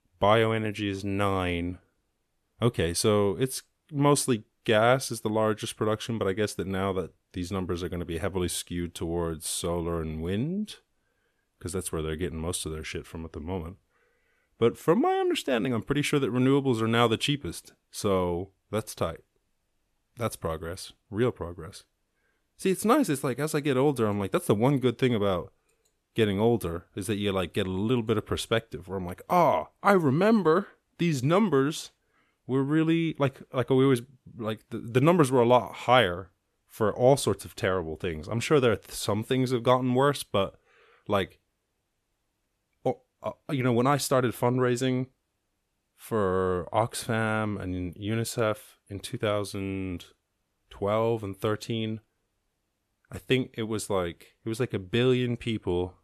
Bioenergy is 9. Okay, so it's mostly gas is the largest production, but I guess that now that these numbers are going to be heavily skewed towards solar and wind, because that's where they're getting most of their shit from at the moment but from my understanding i'm pretty sure that renewables are now the cheapest so that's tight that's progress real progress see it's nice it's like as i get older i'm like that's the one good thing about getting older is that you like get a little bit of perspective where i'm like ah oh, i remember these numbers were really like like always oh, like the, the numbers were a lot higher for all sorts of terrible things i'm sure there are th- some things have gotten worse but like uh, you know when I started fundraising for Oxfam and UNICEF in two thousand twelve and thirteen. I think it was like it was like a billion people.